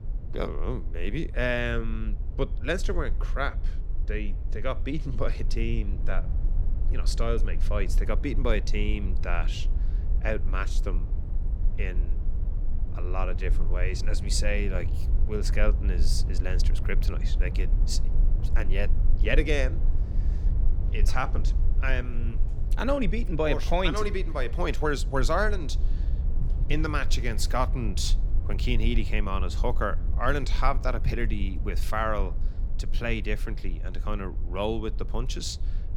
yeah. I don't know, maybe. Um but Leinster weren't crap. They they got beaten by a team that you know, styles make fights, they got beaten by a team that outmatched them in a lot of different ways. And as we say, like Will Skelton is is Leinster's kryptonite. Like it and yet yet again. It's happened, um, and only beaten by or, a point. And only beaten by a point. Whereas, whereas Ireland in the match against Scotland, when Keen Healy came on as hooker, Ireland have that ability with Farrell to play differently and to kind of roll with the punches.